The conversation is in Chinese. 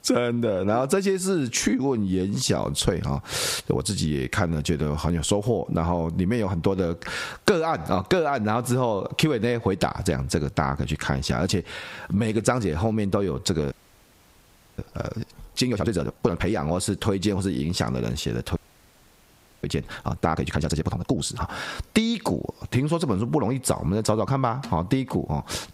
真的，然后这些是去问严小翠啊，我自己也看了，觉得很有收获。然后里面有很多的个案啊，个案，然后之后 Q&A 回答，这样这个大家可以去看一下。而且每个章节后面都有这个呃，经由小翠者不能培养或是推荐或是影响的人写的推荐啊，大家可以去看一下这些不同的故事第低谷，听说这本书不容易找，我们再找找看吧。好，低谷第